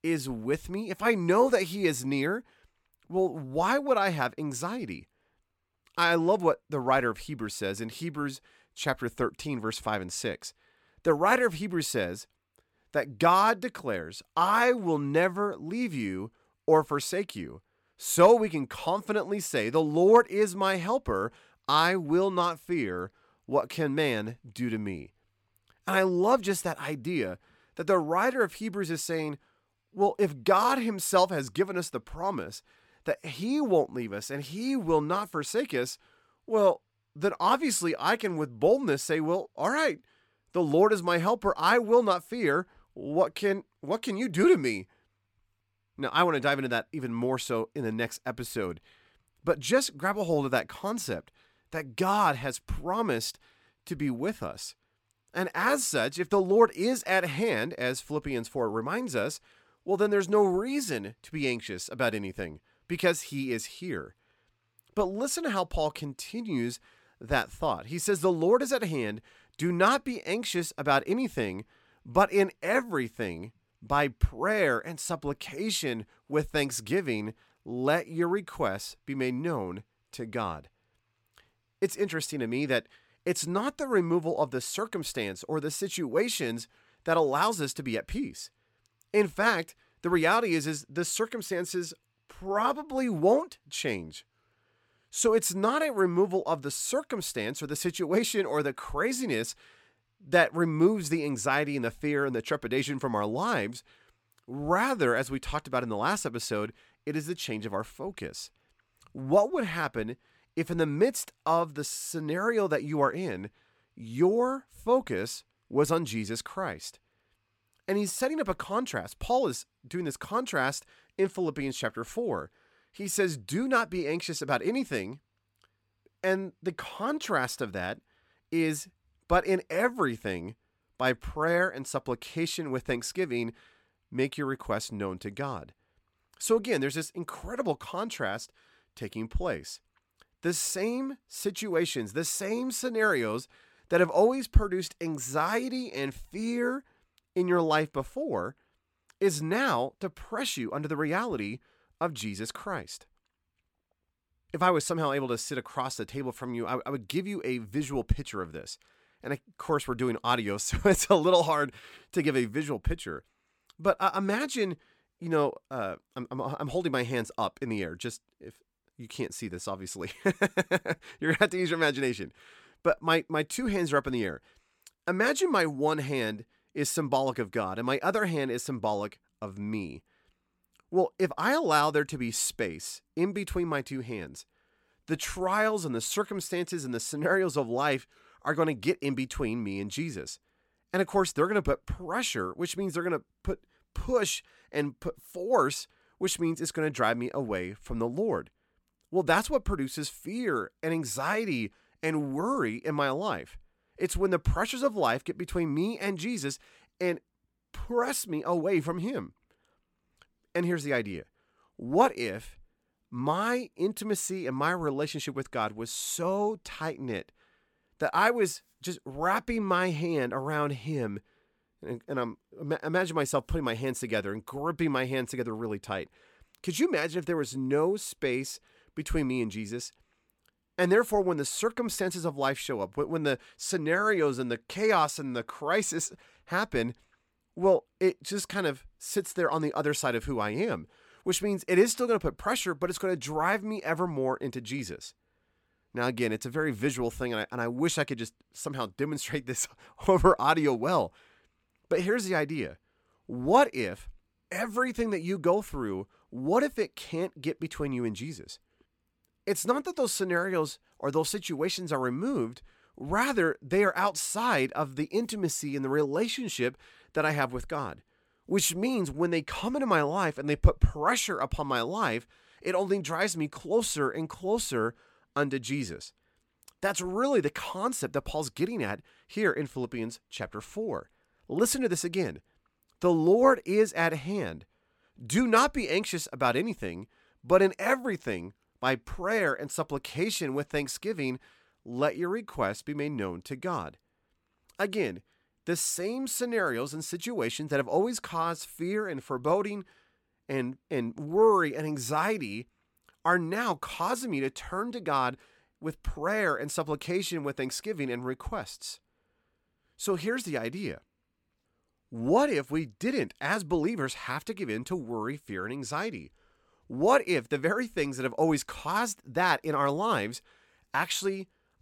is with me if i know that he is near well why would i have anxiety i love what the writer of hebrews says in hebrews chapter 13 verse 5 and 6 the writer of hebrews says That God declares, I will never leave you or forsake you. So we can confidently say, The Lord is my helper. I will not fear. What can man do to me? And I love just that idea that the writer of Hebrews is saying, Well, if God Himself has given us the promise that He won't leave us and He will not forsake us, well, then obviously I can with boldness say, Well, all right, the Lord is my helper. I will not fear what can what can you do to me now i want to dive into that even more so in the next episode but just grab a hold of that concept that god has promised to be with us and as such if the lord is at hand as philippians 4 reminds us well then there's no reason to be anxious about anything because he is here but listen to how paul continues that thought he says the lord is at hand do not be anxious about anything but in everything by prayer and supplication with thanksgiving let your requests be made known to God. It's interesting to me that it's not the removal of the circumstance or the situations that allows us to be at peace. In fact, the reality is is the circumstances probably won't change. So it's not a removal of the circumstance or the situation or the craziness that removes the anxiety and the fear and the trepidation from our lives. Rather, as we talked about in the last episode, it is the change of our focus. What would happen if, in the midst of the scenario that you are in, your focus was on Jesus Christ? And he's setting up a contrast. Paul is doing this contrast in Philippians chapter four. He says, Do not be anxious about anything. And the contrast of that is, but in everything, by prayer and supplication with thanksgiving, make your request known to God. So again, there's this incredible contrast taking place. The same situations, the same scenarios that have always produced anxiety and fear in your life before is now to press you under the reality of Jesus Christ. If I was somehow able to sit across the table from you, I would give you a visual picture of this. And of course, we're doing audio, so it's a little hard to give a visual picture. But imagine, you know, uh, I'm, I'm holding my hands up in the air, just if you can't see this, obviously, you're gonna have to use your imagination. But my, my two hands are up in the air. Imagine my one hand is symbolic of God and my other hand is symbolic of me. Well, if I allow there to be space in between my two hands, the trials and the circumstances and the scenarios of life. Are going to get in between me and Jesus. And of course, they're going to put pressure, which means they're going to put push and put force, which means it's going to drive me away from the Lord. Well, that's what produces fear and anxiety and worry in my life. It's when the pressures of life get between me and Jesus and press me away from Him. And here's the idea what if my intimacy and my relationship with God was so tight knit? that i was just wrapping my hand around him and, and i'm imagine myself putting my hands together and gripping my hands together really tight could you imagine if there was no space between me and jesus and therefore when the circumstances of life show up when the scenarios and the chaos and the crisis happen well it just kind of sits there on the other side of who i am which means it is still going to put pressure but it's going to drive me ever more into jesus now again it's a very visual thing and I, and I wish i could just somehow demonstrate this over audio well but here's the idea what if everything that you go through what if it can't get between you and jesus it's not that those scenarios or those situations are removed rather they are outside of the intimacy and the relationship that i have with god which means when they come into my life and they put pressure upon my life it only drives me closer and closer Unto Jesus. That's really the concept that Paul's getting at here in Philippians chapter 4. Listen to this again. The Lord is at hand. Do not be anxious about anything, but in everything, by prayer and supplication with thanksgiving, let your requests be made known to God. Again, the same scenarios and situations that have always caused fear and foreboding and, and worry and anxiety. Are now causing me to turn to God with prayer and supplication, with thanksgiving and requests. So here's the idea What if we didn't, as believers, have to give in to worry, fear, and anxiety? What if the very things that have always caused that in our lives actually